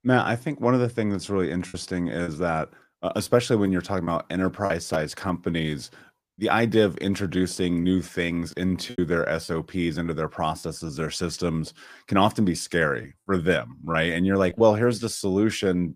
Matt, I think one of the things that's really interesting is that, uh, especially when you're talking about enterprise size companies, the idea of introducing new things into their SOPs, into their processes, their systems, can often be scary for them, right? And you're like, well, here's the solution.